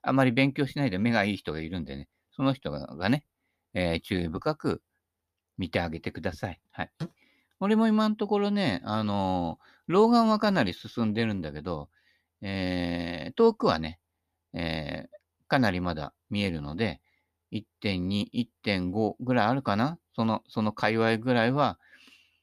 あまり勉強しないで目がいい人がいるんでね、その人がね、えー、注意深く見てあげてください。はい。俺も今のところね、あのー、老眼はかなり進んでるんだけど、えー、遠くはね、えー、かなりまだ見えるので、1.2、1.5ぐらいあるかなその、その界隈ぐらいは